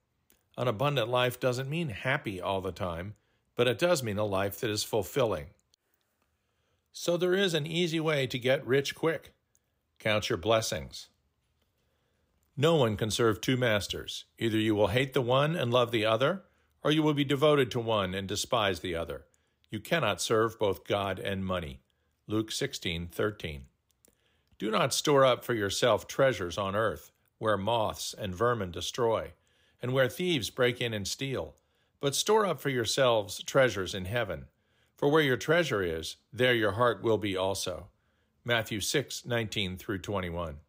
An abundant life doesn't mean happy all the time, but it does mean a life that is fulfilling. So there is an easy way to get rich quick count your blessings. No one can serve two masters. Either you will hate the one and love the other, or you will be devoted to one and despise the other. You cannot serve both God and money. Luke 16:13 Do not store up for yourself treasures on earth where moths and vermin destroy and where thieves break in and steal but store up for yourselves treasures in heaven for where your treasure is there your heart will be also Matthew 6:19 through 21